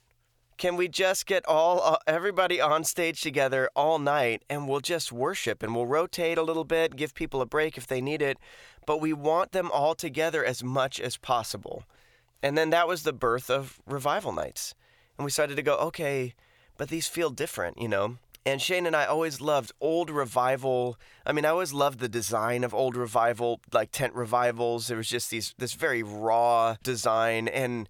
can we just get all everybody on stage together all night and we'll just worship and we'll rotate a little bit give people a break if they need it but we want them all together as much as possible and then that was the birth of revival nights and we started to go okay but these feel different you know and Shane and I always loved old revival. I mean, I always loved the design of old revival, like tent revivals. It was just these this very raw design, and